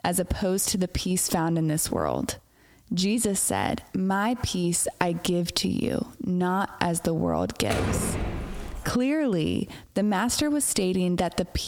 as opposed to the peace found in this world jesus said my peace i give to you not as the world gives clearly the master was stating that the